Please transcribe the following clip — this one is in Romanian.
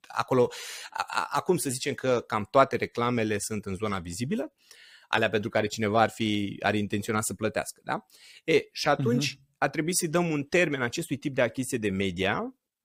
acolo. A, acum să zicem că cam toate reclamele sunt în zona vizibilă. Alea pentru care cineva ar fi. ar intenționa să plătească, da? E, și atunci uh-huh. a trebuit să dăm un termen acestui tip de achiziție de media